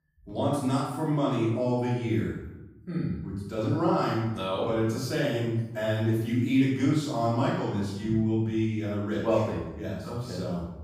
want not for money all the year. Hmm. Which doesn't rhyme, no. But it's a saying, and if you eat a goose on michael miss you will be uh, rich, wealthy. Yes. Okay. So